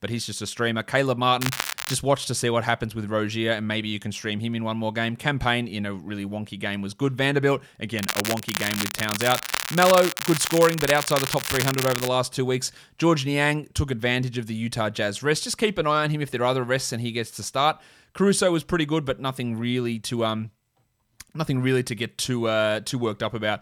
but he's just a streamer. Caleb Martin, just watch to see what happens with Rogier and maybe you can stream him in one more game. Campaign, in a really wonky game, was good. Vanderbilt, again, a wonky game with towns out. Mello, good scoring, but outside the top 300 over the last two weeks. George Niang took advantage of the Utah Jazz rest. Just keep an eye on him if there are other rests and he gets to start. Caruso was pretty good, but nothing really to um nothing really to get too uh too worked up about.